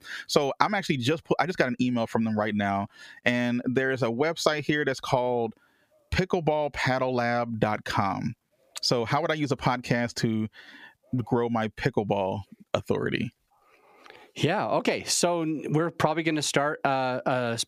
So I'm actually just pu- I just got an email from them right now, and there's a website here that's called PickleballPaddleLab.com. So how would I use a podcast to Grow my pickleball authority. Yeah. Okay. So we're probably going to start a a